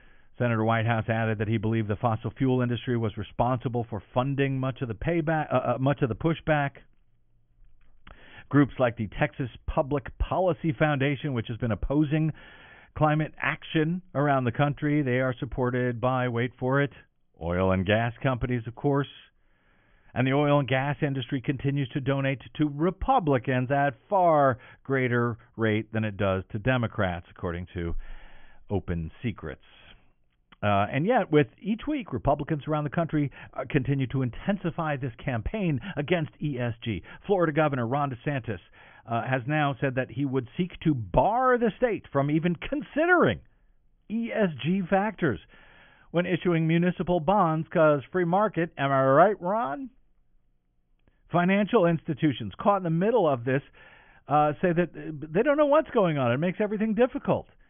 Senator Whitehouse added that he believed the fossil fuel industry was responsible for funding much of the payback uh, uh, much of the pushback groups like the Texas Public Policy Foundation which has been opposing climate action around the country they are supported by wait for it oil and gas companies of course and the oil and gas industry continues to donate to republicans at far greater rate than it does to democrats according to open secrets uh, and yet, with each week, Republicans around the country uh, continue to intensify this campaign against ESG. Florida Governor Ron DeSantis uh, has now said that he would seek to bar the state from even considering ESG factors when issuing municipal bonds because free market. Am I right, Ron? Financial institutions caught in the middle of this uh, say that they don't know what's going on, it makes everything difficult